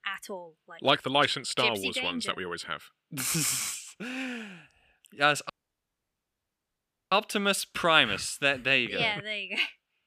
at all. Like, like the licensed Star Gypsy Wars Danger. ones that we always have. yes. Optimus Primus. there, there you go. Yeah, there you go.